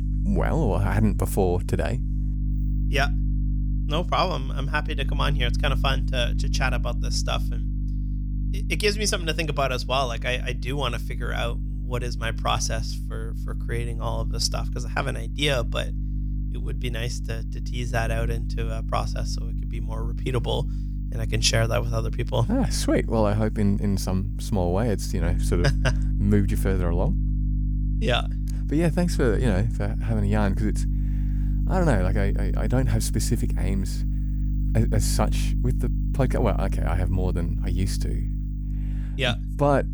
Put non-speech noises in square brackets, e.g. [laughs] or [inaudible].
well, or I hadn't before today. Yeah, no problem. I'm happy to come on here. It's kind of fun to to chat about this stuff and. It gives me something to think about as well. Like, I, I do want to figure out what is my process for, for creating all of this stuff because I have an idea, but it would be nice to to tease that out into a process so it could be more repeatable and I can share that with other people. Yeah, sweet. Well, I hope in, in some small way it's, you know, sort of [laughs] moved you further along. Yeah. But yeah, thanks for, you know, for having a yarn because it's, I don't know, like, I, I, I don't have specific aims as, as such with the podcast. Plug- well, okay, I have more than I used to. Yeah, but